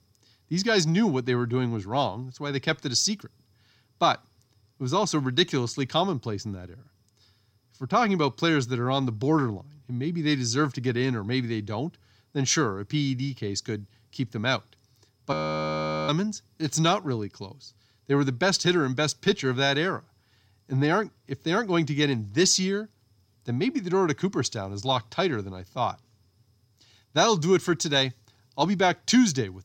These guys knew what they were doing was wrong. That's why they kept it a secret. But it was also ridiculously commonplace in that era. If we're talking about players that are on the borderline, and maybe they deserve to get in or maybe they don't, then sure, a PED case could keep them out. But Clemens, it's not really close. They were the best hitter and best pitcher of that era. And they aren't, if they aren't going to get in this year, then maybe the door to Cooperstown is locked tighter than I thought. That'll do it for today. I'll be back Tuesday